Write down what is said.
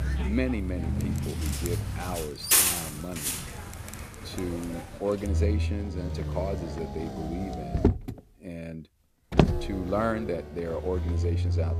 many, many people who give hours, time, money to organizations and to causes that they believe in. And to learn that there are organizations out